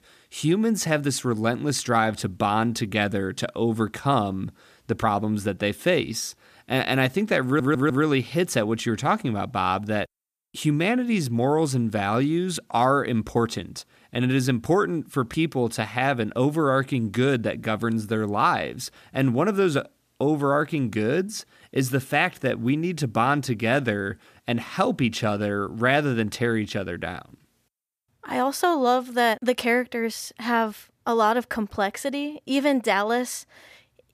humans have this relentless drive to bond together to overcome the problems that they face. And, and I think that really hits at what you were talking about, Bob, that humanity's morals and values are important. And it is important for people to have an overarching good that governs their lives. And one of those. Overarching goods is the fact that we need to bond together and help each other rather than tear each other down. I also love that the characters have a lot of complexity. Even Dallas,